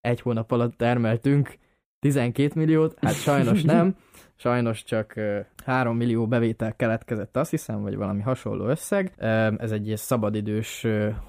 egy hónap alatt termeltünk 12 milliót, hát sajnos nem, sajnos csak 3 millió bevétel keletkezett, azt hiszem, vagy valami hasonló összeg. Ez egy szabadidős